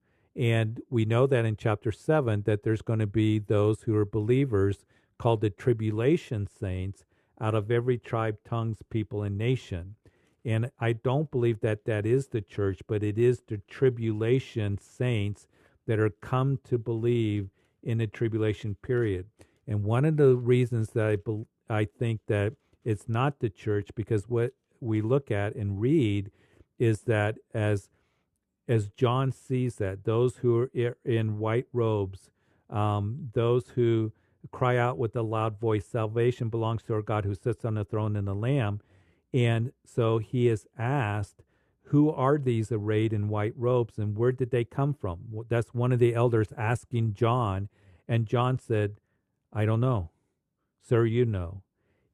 And we know that in chapter seven that there's going to be those who are believers called the tribulation saints out of every tribe, tongues, people, and nation. And I don't believe that that is the church, but it is the tribulation saints that are come to believe in the tribulation period. And one of the reasons that I I think that it's not the church because what we look at and read is that as as John sees that those who are in white robes, um, those who cry out with a loud voice, salvation belongs to our God who sits on the throne and the Lamb. And so he is asked, Who are these arrayed in white robes and where did they come from? That's one of the elders asking John. And John said, I don't know. Sir, you know.